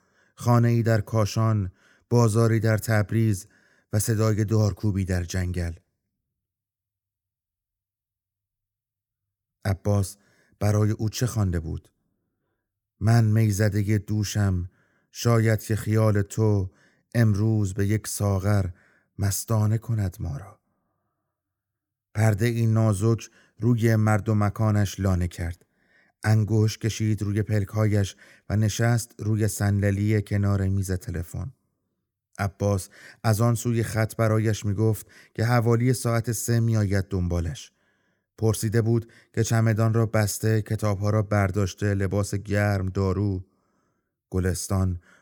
خانه ای در کاشان، بازاری در تبریز و صدای دارکوبی در جنگل عباس برای او چه خوانده بود؟ من میزده ی دوشم شاید که خیال تو امروز به یک ساغر مستانه کند ما را پرده این نازک روی مرد و مکانش لانه کرد انگوش کشید روی پلکایش و نشست روی صندلی کنار میز تلفن. عباس از آن سوی خط برایش می گفت که حوالی ساعت سه می آید دنبالش. پرسیده بود که چمدان را بسته کتابها را برداشته لباس گرم دارو. گلستان